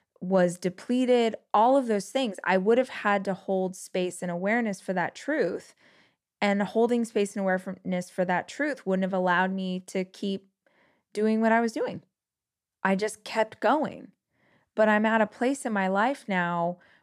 Was depleted, all of those things, I would have had to hold space and awareness for that truth. And holding space and awareness for that truth wouldn't have allowed me to keep doing what I was doing. I just kept going. But I'm at a place in my life now